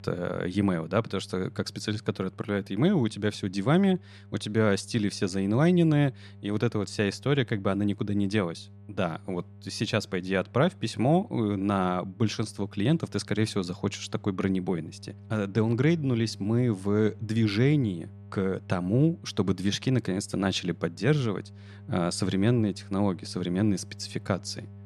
e-mail, да, потому что как специалист, который отправляет e-mail, у тебя все дивами, у тебя стили все заинлайнены, и вот эта вот вся история, как бы она никуда не делась. Да, вот сейчас пойди отправь письмо на большинство клиентов, ты, скорее всего, захочешь такой бронебойности. Даунгрейднулись мы в движении к тому, чтобы движки наконец-то начали поддерживать а, современные технологии, современные спецификации.